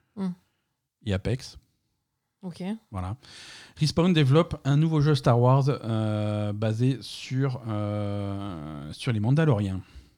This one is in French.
Mm. Et Apex. Okay. Voilà. Respawn développe un nouveau jeu Star Wars euh, basé sur, euh, sur les Mandaloriens.